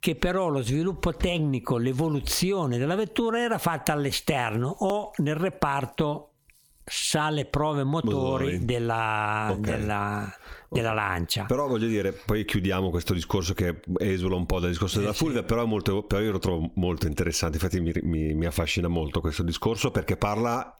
che però lo sviluppo tecnico, l'evoluzione della vettura era fatta all'esterno o nel reparto sale, prove, motori oh della... Okay. della della lancia, però voglio dire, poi chiudiamo questo discorso che esula un po' dal discorso della eh, Fulvia sì. però, molto, però io lo trovo molto interessante. Infatti, mi, mi, mi affascina molto questo discorso perché parla